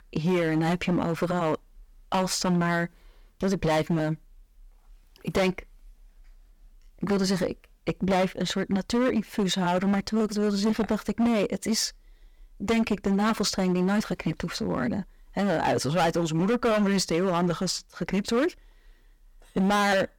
hier en dan heb je hem overal. Als dan maar. Dat dus ik blijf me. Ik denk. Ik wilde zeggen, ik, ik blijf een soort natuurinfuse houden, maar terwijl ik het wilde zeggen, ja. dacht ik, nee, het is denk ik de navelstreng die nooit geknipt hoeft te worden. Heel, als wij uit onze moeder komen, is het heel handig als het geknipt wordt. Maar